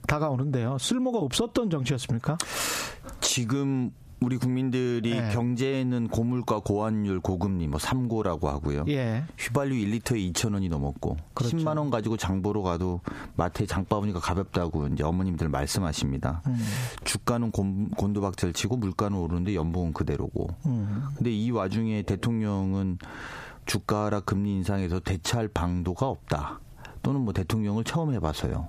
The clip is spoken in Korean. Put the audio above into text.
다가오는데요. 쓸모가 없었던 정치였습니까? 지금 우리 국민들이 예. 경제에는 고물가, 고환율, 고금리 뭐 삼고라고 하고요. 예. 휘발유 1L에 2,000원이 넘었고. 그렇죠. 10만 원 가지고 장 보러 가도 마트에 장바 보니까 가볍다고 이제 어머님들 말씀하십니다. 음. 주가는 곤두박질 치고 물가는 오르는데 연봉은 그대로고. 음. 근데 이 와중에 대통령은 주가라 금리 인상에서 대처할 방도가 없다. 또는 뭐 대통령을 처음 해봐서요.